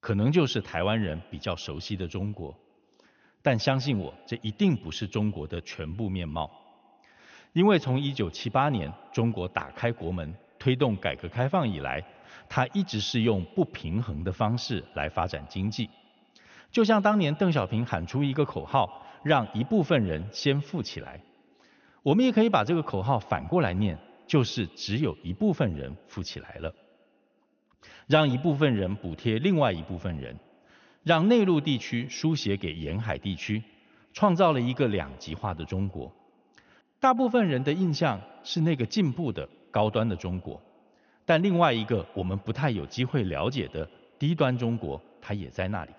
可能就是台湾人比较熟悉的中国。但相信我，这一定不是中国的全部面貌，因为从一九七八年，中国打开国门。推动改革开放以来，它一直是用不平衡的方式来发展经济。就像当年邓小平喊出一个口号，让一部分人先富起来。我们也可以把这个口号反过来念，就是只有一部分人富起来了，让一部分人补贴另外一部分人，让内陆地区输血给沿海地区，创造了一个两极化的中国。大部分人的印象是那个进步的。高端的中国，但另外一个我们不太有机会了解的低端中国，它也在那里